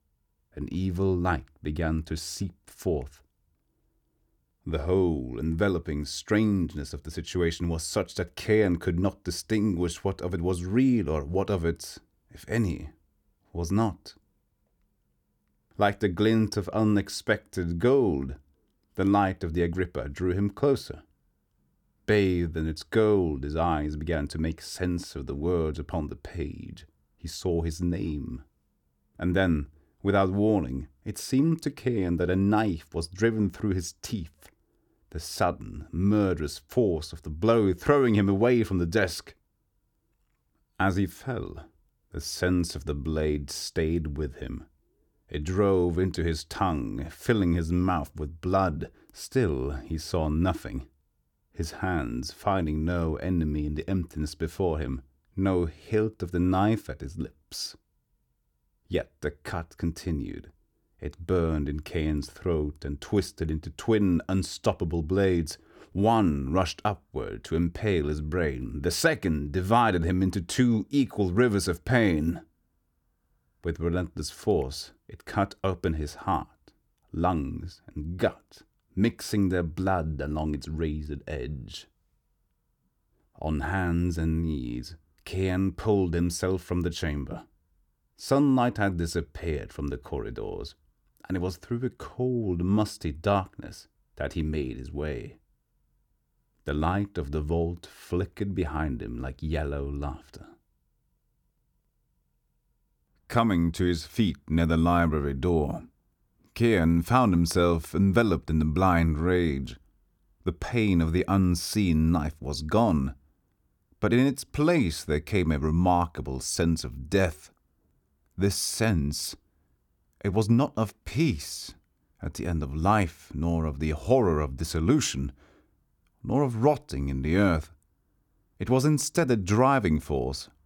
an evil light began to seep forth the whole enveloping strangeness of the situation was such that Cairn could not distinguish what of it was real or what of it, if any, was not. Like the glint of unexpected gold, the light of the Agrippa drew him closer. Bathed in its gold, his eyes began to make sense of the words upon the page. He saw his name. And then, without warning, it seemed to Cairn that a knife was driven through his teeth. The sudden, murderous force of the blow throwing him away from the desk. As he fell, the sense of the blade stayed with him. It drove into his tongue, filling his mouth with blood. Still, he saw nothing, his hands finding no enemy in the emptiness before him, no hilt of the knife at his lips. Yet the cut continued. It burned in Cain's throat and twisted into twin, unstoppable blades. One rushed upward to impale his brain. The second divided him into two equal rivers of pain. With relentless force, it cut open his heart, lungs, and gut, mixing their blood along its razor edge. On hands and knees, Cain pulled himself from the chamber. Sunlight had disappeared from the corridors and it was through a cold musty darkness that he made his way the light of the vault flickered behind him like yellow laughter coming to his feet near the library door kieran found himself enveloped in the blind rage the pain of the unseen knife was gone but in its place there came a remarkable sense of death this sense it was not of peace at the end of life, nor of the horror of dissolution, nor of rotting in the earth. It was instead a driving force,